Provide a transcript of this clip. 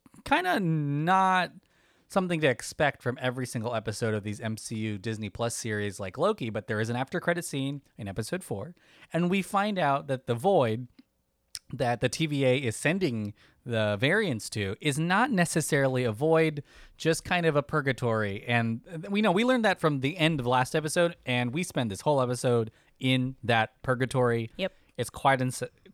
kind of not something to expect from every single episode of these MCU Disney Plus series like Loki but there is an after credit scene in episode 4 and we find out that the void that the TVA is sending the variants to is not necessarily a void just kind of a purgatory and we know we learned that from the end of the last episode and we spend this whole episode in that purgatory yep it's quite in,